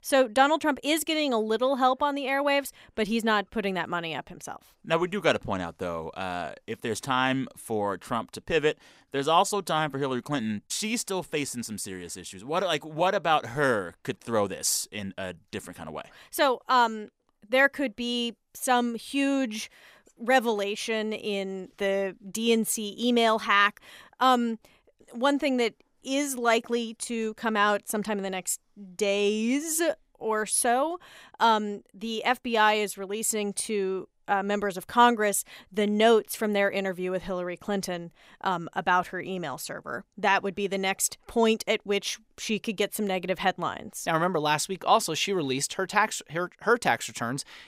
So Donald Trump is getting a little help on the airwaves, but he's not putting that money up himself. Now we do got to point out though, uh, if there's time for Trump to pivot, there's also time for Hillary Clinton. She's still facing some serious issues. What like what about her could throw this in a different kind of way? So um, there could be some huge. Revelation in the DNC email hack. Um, one thing that is likely to come out sometime in the next days or so um, the FBI is releasing to uh, members of Congress the notes from their interview with Hillary Clinton um, about her email server. That would be the next point at which. She could get some negative headlines. Now, remember, last week also she released her tax her, her tax returns